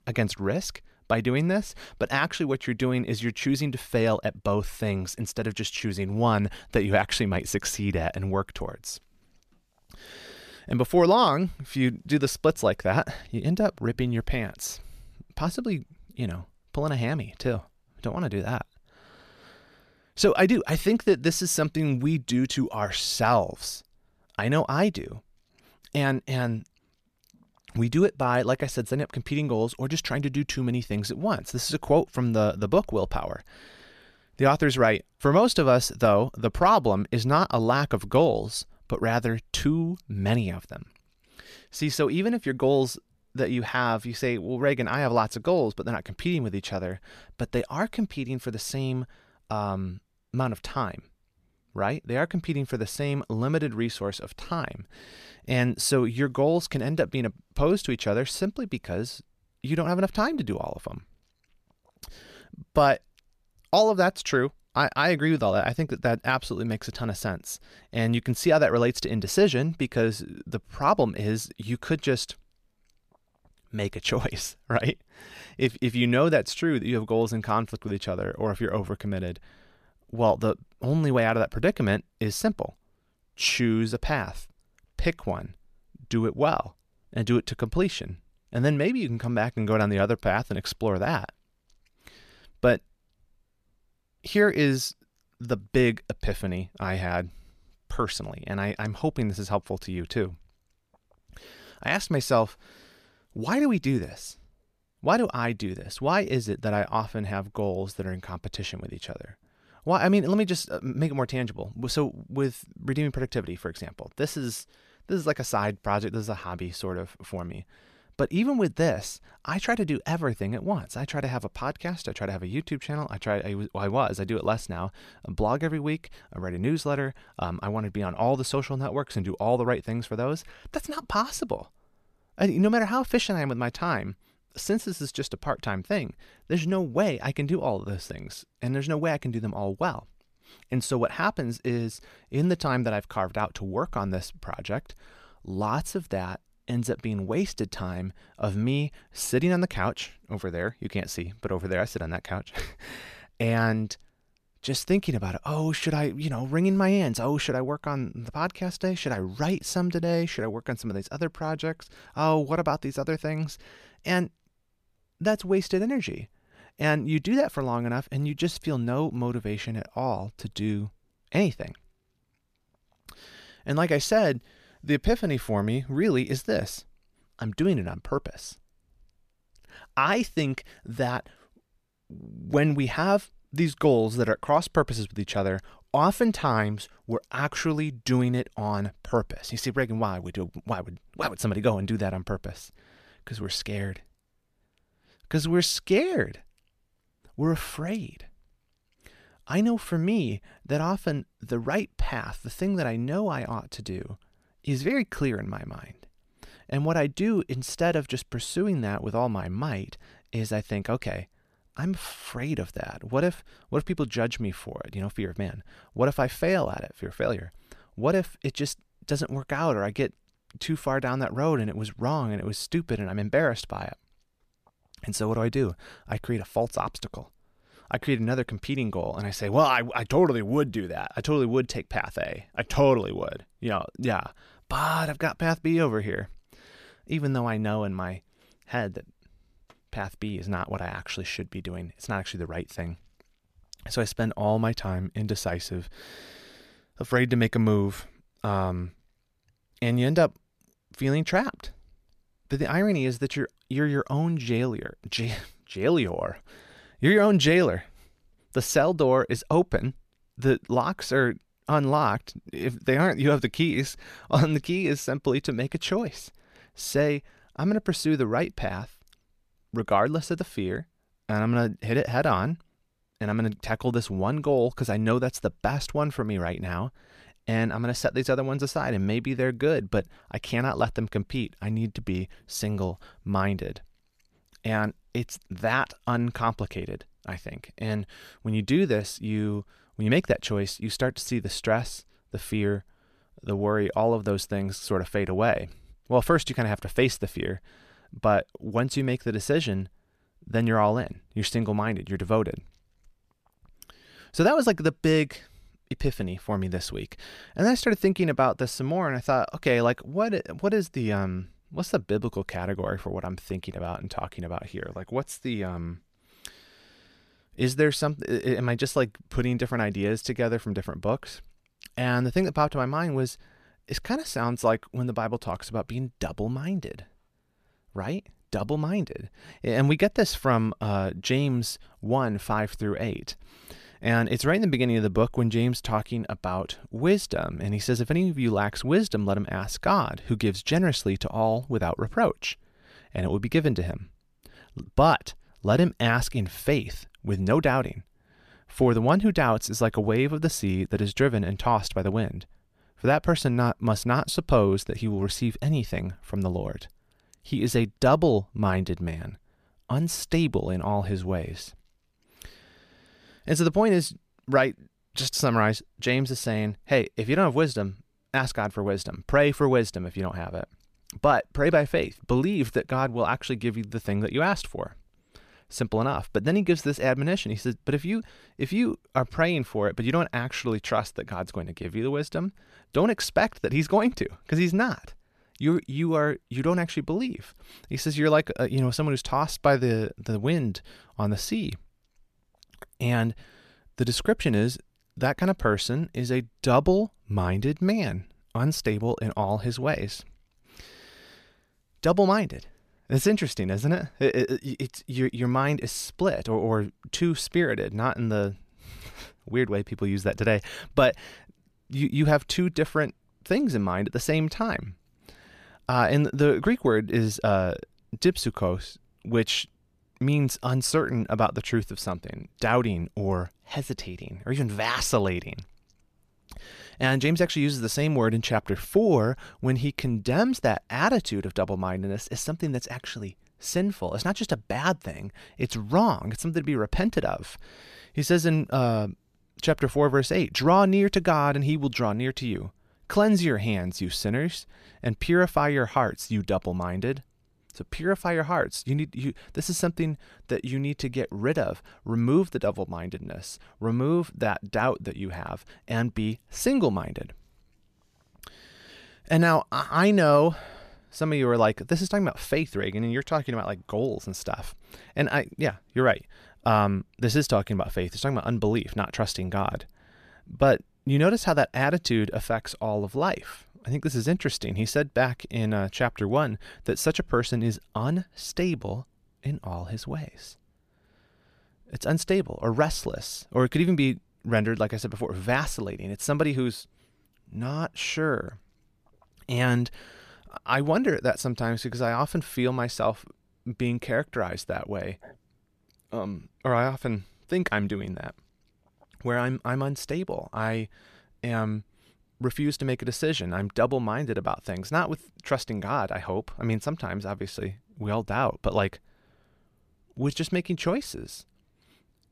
against risk, by doing this, but actually what you're doing is you're choosing to fail at both things instead of just choosing one that you actually might succeed at and work towards. And before long, if you do the splits like that, you end up ripping your pants. Possibly, you know, pulling a hammy too. I don't want to do that. So I do I think that this is something we do to ourselves. I know I do. And and we do it by, like I said, setting up competing goals, or just trying to do too many things at once. This is a quote from the the book Willpower. The author's right. For most of us, though, the problem is not a lack of goals, but rather too many of them. See, so even if your goals that you have, you say, "Well, Reagan, I have lots of goals, but they're not competing with each other, but they are competing for the same um, amount of time." Right? They are competing for the same limited resource of time. And so your goals can end up being opposed to each other simply because you don't have enough time to do all of them. But all of that's true. I, I agree with all that. I think that that absolutely makes a ton of sense. And you can see how that relates to indecision because the problem is you could just make a choice, right? If, if you know that's true, that you have goals in conflict with each other, or if you're overcommitted. Well, the only way out of that predicament is simple. Choose a path, pick one, do it well, and do it to completion. And then maybe you can come back and go down the other path and explore that. But here is the big epiphany I had personally, and I, I'm hoping this is helpful to you too. I asked myself, why do we do this? Why do I do this? Why is it that I often have goals that are in competition with each other? Well, I mean, let me just make it more tangible. So, with redeeming productivity, for example, this is this is like a side project. This is a hobby sort of for me. But even with this, I try to do everything at once. I try to have a podcast. I try to have a YouTube channel. I try. I, well, I was. I do it less now. I blog every week. I write a newsletter. Um, I want to be on all the social networks and do all the right things for those. That's not possible. I, no matter how efficient I am with my time. Since this is just a part-time thing, there's no way I can do all of those things. And there's no way I can do them all well. And so what happens is in the time that I've carved out to work on this project, lots of that ends up being wasted time of me sitting on the couch over there. You can't see, but over there I sit on that couch. and just thinking about it, oh, should I, you know, wringing my hands. Oh, should I work on the podcast day? Should I write some today? Should I work on some of these other projects? Oh, what about these other things? And that's wasted energy. And you do that for long enough and you just feel no motivation at all to do anything. And like I said, the epiphany for me really is this. I'm doing it on purpose. I think that when we have these goals that are cross purposes with each other, oftentimes we're actually doing it on purpose. You see, Reagan why would we do, why would why would somebody go and do that on purpose? Cuz we're scared because we're scared. We're afraid. I know for me that often the right path, the thing that I know I ought to do is very clear in my mind. And what I do instead of just pursuing that with all my might is I think, okay, I'm afraid of that. What if what if people judge me for it? You know, fear of man. What if I fail at it? Fear of failure. What if it just doesn't work out or I get too far down that road and it was wrong and it was stupid and I'm embarrassed by it. And so, what do I do? I create a false obstacle. I create another competing goal, and I say, Well, I, I totally would do that. I totally would take path A. I totally would. You know, yeah, but I've got path B over here. Even though I know in my head that path B is not what I actually should be doing, it's not actually the right thing. So, I spend all my time indecisive, afraid to make a move. Um, and you end up feeling trapped but the irony is that you're you're your own jailer jailor you're your own jailer the cell door is open the locks are unlocked if they aren't you have the keys and the key is simply to make a choice say i'm going to pursue the right path regardless of the fear and i'm going to hit it head on and i'm going to tackle this one goal cuz i know that's the best one for me right now and i'm going to set these other ones aside and maybe they're good but i cannot let them compete i need to be single minded and it's that uncomplicated i think and when you do this you when you make that choice you start to see the stress the fear the worry all of those things sort of fade away well first you kind of have to face the fear but once you make the decision then you're all in you're single minded you're devoted so that was like the big Epiphany for me this week. And then I started thinking about this some more, and I thought, okay, like what what is the um what's the biblical category for what I'm thinking about and talking about here? Like what's the um is there something am I just like putting different ideas together from different books? And the thing that popped to my mind was it kind of sounds like when the Bible talks about being double-minded, right? Double-minded. And we get this from uh James 1, 5 through 8 and it's right in the beginning of the book when james talking about wisdom and he says if any of you lacks wisdom let him ask god who gives generously to all without reproach and it will be given to him. but let him ask in faith with no doubting for the one who doubts is like a wave of the sea that is driven and tossed by the wind for that person not, must not suppose that he will receive anything from the lord he is a double minded man unstable in all his ways and so the point is right just to summarize james is saying hey if you don't have wisdom ask god for wisdom pray for wisdom if you don't have it but pray by faith believe that god will actually give you the thing that you asked for simple enough but then he gives this admonition he says but if you if you are praying for it but you don't actually trust that god's going to give you the wisdom don't expect that he's going to because he's not you're you are, you don't actually believe he says you're like a, you know someone who's tossed by the the wind on the sea and the description is, that kind of person is a double-minded man, unstable in all his ways. Double-minded. It's interesting, isn't it? it, it it's, your, your mind is split or, or two-spirited, not in the weird way people use that today. But you, you have two different things in mind at the same time. Uh, and the Greek word is uh, dipsukos, which... Means uncertain about the truth of something, doubting or hesitating or even vacillating. And James actually uses the same word in chapter 4 when he condemns that attitude of double mindedness as something that's actually sinful. It's not just a bad thing, it's wrong. It's something to be repented of. He says in uh, chapter 4, verse 8, Draw near to God and he will draw near to you. Cleanse your hands, you sinners, and purify your hearts, you double minded. So purify your hearts. You need you this is something that you need to get rid of. Remove the double mindedness, remove that doubt that you have and be single minded. And now I know some of you are like, this is talking about faith, Reagan, and you're talking about like goals and stuff. And I yeah, you're right. Um, this is talking about faith. It's talking about unbelief, not trusting God. But you notice how that attitude affects all of life i think this is interesting he said back in uh, chapter 1 that such a person is unstable in all his ways it's unstable or restless or it could even be rendered like i said before vacillating it's somebody who's not sure and i wonder at that sometimes because i often feel myself being characterized that way um, or i often think i'm doing that where i'm i'm unstable i am refuse to make a decision i'm double-minded about things not with trusting god i hope i mean sometimes obviously we all doubt but like with just making choices